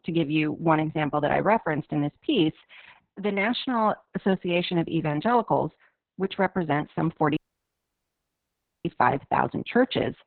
to give you one example that I referenced in this piece, the National Association of Evangelicals, which represents some 45,000 churches,